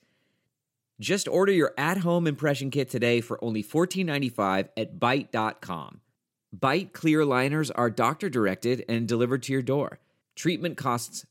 Just order your at home impression kit today for only $14.95 at bite.com. Bite clear liners are doctor directed and delivered to your door. Treatment costs